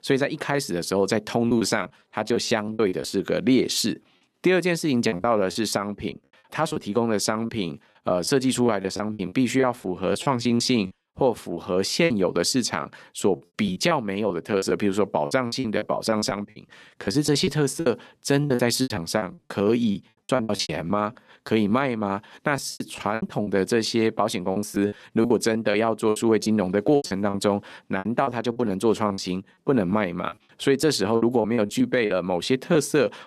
所以在一开始的时候，在通路上，它就相对的是个劣势。第二件事情讲到的是商品，它所提供的商品，呃，设计出来的商品必须要符合创新性。或符合现有的市场所比较没有的特色，譬如说保障性的保障商品，可是这些特色真的在市场上可以。赚到钱吗？可以卖吗？那是传统的这些保险公司，如果真的要做数位金融的过程当中，难道它就不能做创新、不能卖吗？所以这时候如果没有具备了某些特色